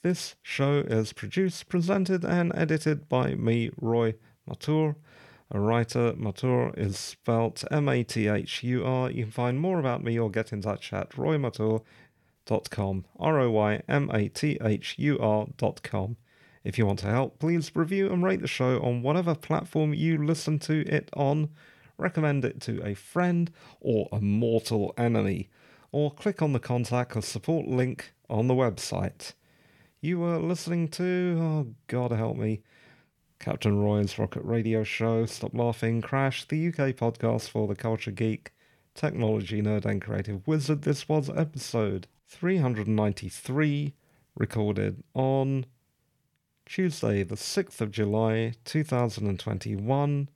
This show is produced, presented, and edited by me, Roy Matur. A writer, Matur, is spelt M A T H U R. You can find more about me or get in touch at roymatur.com, r o y m a t h u r.com. If you want to help, please review and rate the show on whatever platform you listen to it on, recommend it to a friend or a mortal enemy, or click on the contact or support link on the website. You were listening to Oh God help me. Captain Roy's Rocket Radio Show, Stop Laughing, Crash, the UK podcast for the Culture Geek, Technology Nerd, and Creative Wizard. This was episode 393, recorded on Tuesday, the 6th of July, 2021.